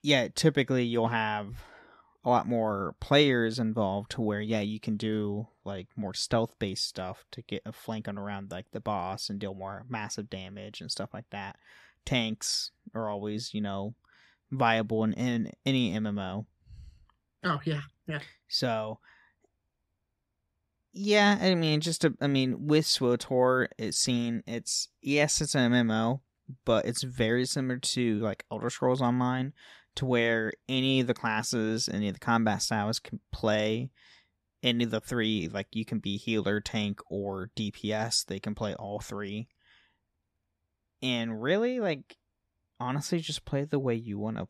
yeah, typically you'll have. A lot more players involved to where, yeah, you can do like more stealth based stuff to get a flank on around like the boss and deal more massive damage and stuff like that. Tanks are always, you know, viable in any MMO. Oh, yeah, yeah. So, yeah, I mean, just to, I mean, with Suitor, it's seen it's yes, it's an MMO but it's very similar to like elder scrolls online to where any of the classes any of the combat styles can play any of the three like you can be healer tank or dps they can play all three and really like honestly just play the way you want to